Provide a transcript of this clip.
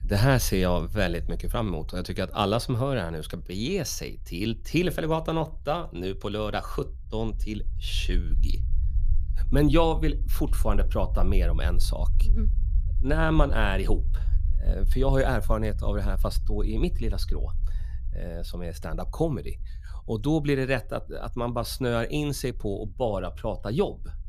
Det här ser jag väldigt mycket fram emot och jag tycker att alla som hör det här nu ska bege sig till Tillfälliggatan 8 nu på lördag 17 till 20. Men jag vill fortfarande prata mer om en sak. Mm. När man är ihop, för jag har ju erfarenhet av det här fast då i mitt lilla skrå som är stand-up comedy och då blir det rätt att man bara snöar in sig på och bara prata jobb.